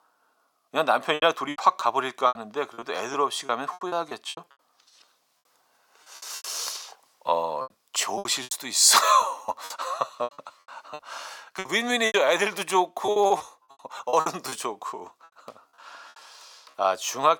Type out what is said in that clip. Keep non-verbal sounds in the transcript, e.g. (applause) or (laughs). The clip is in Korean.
그냥 남편이랑 둘이 확 가버릴까 하는데, 그래도 애들 없이 가면 후회하겠죠? 어, 좋으실 수도 있어요. (laughs) 그 윈윈이죠. 애들도 좋고, 어른도 좋고. 아,